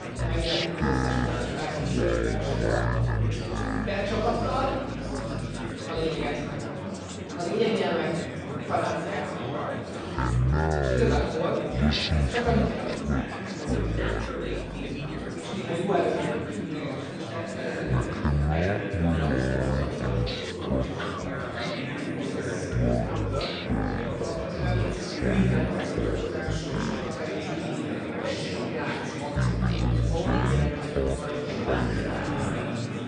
Instead, while lying in bed when I'm not ready yet to get up. And now, listen to a clip from my audiobook. We cannot rely on structures, Merton said in the final talk he gave. He was in Bangkok, Thailand,